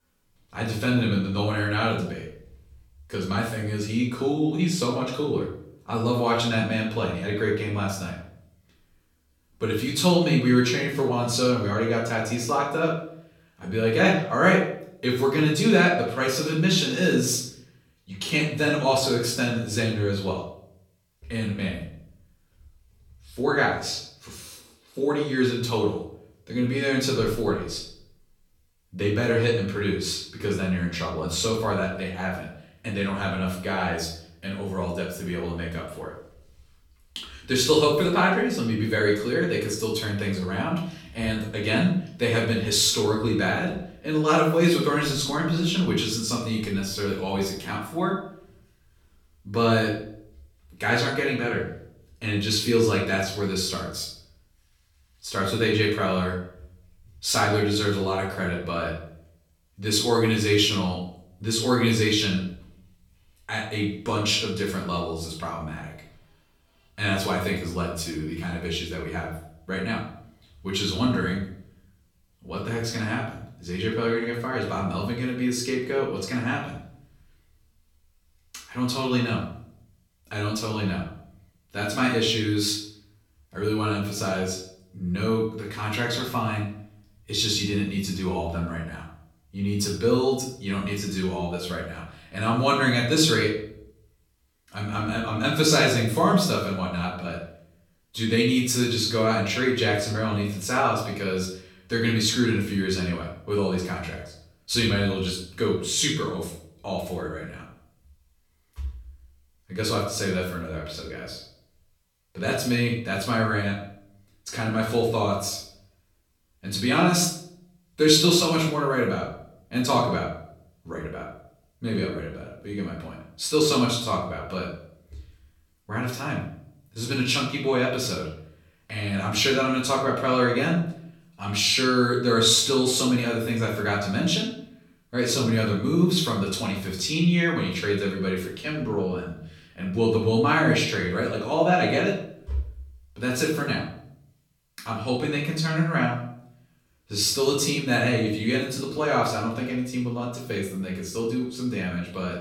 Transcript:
I defended him in the Nolan Arenado debate, because my thing is he cool. He's so much cooler. I love watching that man play, and he had a great game last night. But if you told me we were training for Juan Soto and we already got Tatis locked up, I'd be like, "Hey, all right. If we're gonna do that, the price of admission is you can't then also extend Xander as well and Manny. Four guys for forty years in total. They're gonna be there until their forties. They better hit and produce because then you're in trouble. And so far that they haven't, and they don't have enough guys." And overall depth to be able to make up for it. There's still hope for the Padres, let me be very clear. They could still turn things around. And again, they have been historically bad in a lot of ways with runners in scoring position, which isn't something you can necessarily always account for. But guys aren't getting better. And it just feels like that's where this starts. It starts with AJ Prowler. Seidler deserves a lot of credit, but this organizational this organization at a bunch of different levels is problematic. And that's why I think has led to the kind of issues that we have right now, which is wondering, what the heck's gonna happen? Is AJ Peller gonna get fired? Is Bob Melvin gonna be the scapegoat? What's gonna happen? I don't totally know. I don't totally know. That's my issues. I really wanna emphasize no the contracts are fine. It's just you didn't need to do all of them right now. You need to build. You don't need to do all of this right now. And I'm wondering at this rate, I'm am I'm, I'm emphasizing farm stuff and whatnot. But do they need to just go out and trade Jackson, Merrill, and Ethan Salas because they're going to be screwed in a few years anyway with all these contracts? So you might as well just go super all for it right now. I guess we'll have to save that for another episode, guys. But that's me. That's my rant. It's kind of my full thoughts. And to be honest, there's still so much more to write about. And talk about, write about. Maybe I'll write about it, but you get my point. Still, so much to talk about, but we're out of time. This has been a chunky boy episode, and I'm sure that I'm going to talk about Preller again. I'm sure there are still so many other things I forgot to mention, right? So many other moves from the 2015 year when he trades everybody for Kimbrel and and will the Will Myers trade, right? Like all that, I get it. But that's it for now. I'm hoping they can turn it around. There's still a team that, hey, if you get into the playoffs, I don't think any team would want to face them. They could still do some damage. But